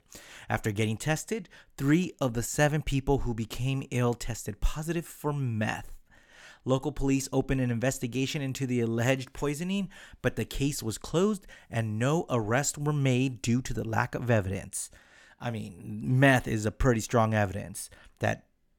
After getting tested, three of the seven people who became ill tested positive for meth local police opened an investigation into the alleged poisoning but the case was closed and no arrests were made due to the lack of evidence i mean meth is a pretty strong evidence that